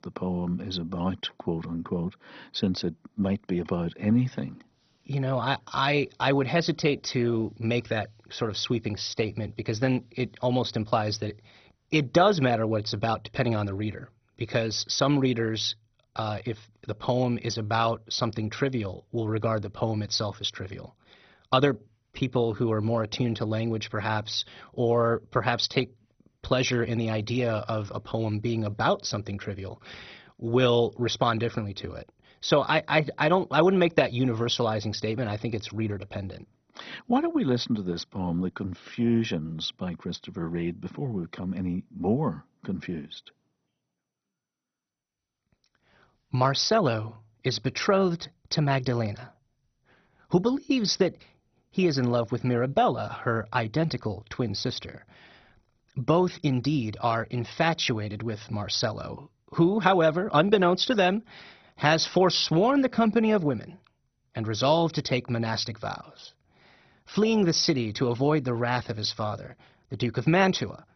the poem is about, quote unquote, since it might be about anything. You know, I I, I would hesitate to make that sort of sweeping statement because then it almost implies that. It, it does matter what it's about, depending on the reader, because some readers, uh, if the poem is about something trivial, will regard the poem itself as trivial. Other people who are more attuned to language perhaps, or perhaps take pleasure in the idea of a poem being about something trivial, will respond differently to it. So I, I, I don't I wouldn't make that universalizing statement. I think it's reader dependent. Why don't we listen to this poem, The Confusions, by Christopher Reed, before we become any more confused? Marcello is betrothed to Magdalena, who believes that he is in love with Mirabella, her identical twin sister. Both, indeed, are infatuated with Marcello, who, however, unbeknownst to them, has forsworn the company of women and resolved to take monastic vows. Fleeing the city to avoid the wrath of his father, the Duke of Mantua,